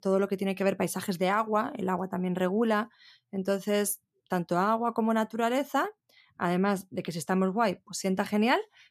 todo lo que tiene que ver, paisajes de agua, el agua también regula. Entonces, tanto agua como naturaleza, además de que si estamos guay, pues sienta genial,